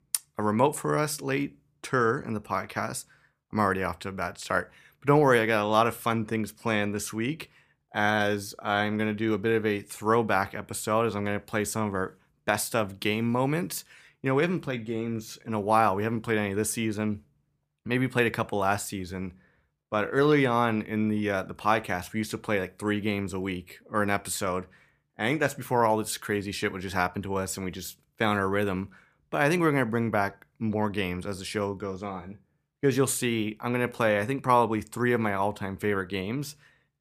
a remote for us later in the podcast. I'm already off to a bad start, but don't worry, I got a lot of fun things planned this week. As I'm gonna do a bit of a throwback episode, as I'm gonna play some of our best of game moments. You know, we haven't played games in a while, we haven't played any this season, maybe played a couple last season. But early on in the, uh, the podcast, we used to play like three games a week or an episode. And I think that's before all this crazy shit would just happen to us and we just found our rhythm. But I think we're going to bring back more games as the show goes on. Because you'll see, I'm going to play, I think, probably three of my all time favorite games.